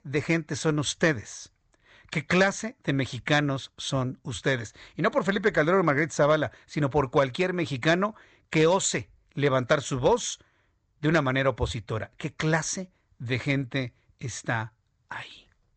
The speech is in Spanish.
de gente son ustedes? ¿Qué clase de mexicanos son ustedes? Y no por Felipe Calderón o Margarita Zavala, sino por cualquier mexicano que ose levantar su voz de una manera opositora. ¿Qué clase de gente está ahí.